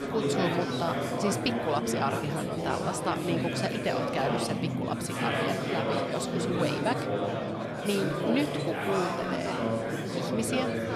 kutsua, mutta siis pikkulapsiarkihan on tällaista, niin kuin sä itse oot käynyt sen pikkulapsiarjen läpi joskus way back, niin nyt kun kuuntelee ihmisiä,